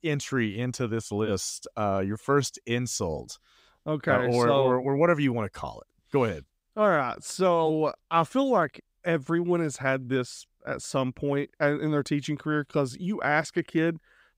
entry into this list, uh, your first insult, okay, uh, or, so... or, or, or whatever you want to call it. Go ahead. All right. So I feel like everyone has had this at some point in their teaching career because you ask a kid,